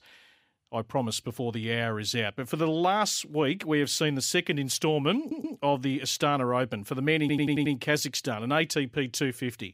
I promise, before the hour is out. But for the last week, we have seen the second instalment of the Astana Open for the men in Kazakhstan, an ATP 250,